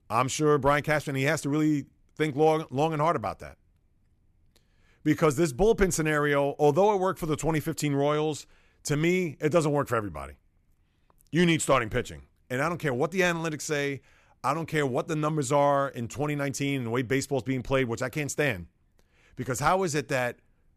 i'm sure brian cashman he has to really think long, long and hard about that because this bullpen scenario, although it worked for the 2015 Royals, to me, it doesn't work for everybody. You need starting pitching. And I don't care what the analytics say. I don't care what the numbers are in 2019 and the way baseball is being played, which I can't stand. Because how is it that